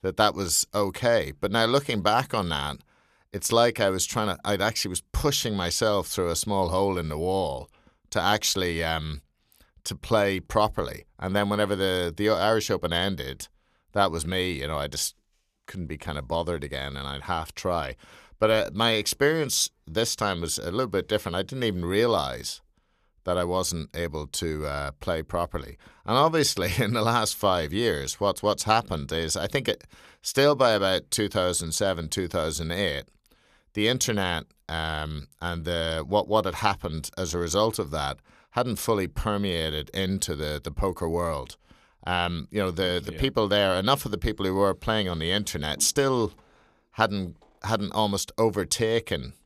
that that was okay. But now looking back on that, it's like I was trying to I actually was pushing myself through a small hole in the wall to actually um, to play properly. And then, whenever the, the Irish Open ended, that was me, you know, I just couldn't be kind of bothered again and I'd half try. But uh, my experience this time was a little bit different. I didn't even realize that I wasn't able to uh, play properly. And obviously, in the last five years, what's, what's happened is I think it, still by about 2007, 2008, the internet um, and the, what, what had happened as a result of that. Hadn't fully permeated into the the poker world, um. You know the the yeah. people there. Enough of the people who were playing on the internet still hadn't hadn't almost overtaken